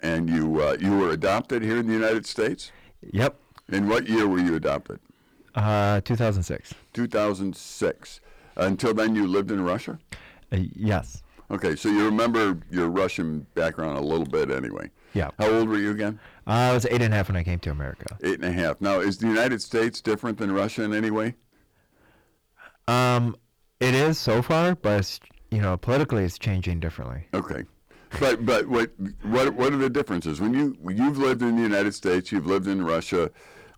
And you uh, you were adopted here in the United States. Yep. In what year were you adopted? Uh, 2006. 2006. Until then, you lived in Russia. Uh, yes. Okay. So you remember your Russian background a little bit, anyway. Yeah, how old were you again? Uh, I was eight and a half when I came to America. Eight and a half. Now, is the United States different than Russia in any way? Um, it is so far, but it's, you know, politically, it's changing differently. Okay, but but what what what are the differences? When you you've lived in the United States, you've lived in Russia.